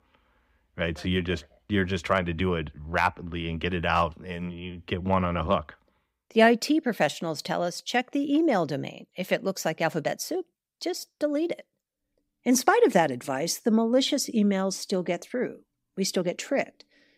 Right? So you just you're just trying to do it rapidly and get it out and you get one on a hook. the it professionals tell us check the email domain if it looks like alphabet soup just delete it in spite of that advice the malicious emails still get through we still get tricked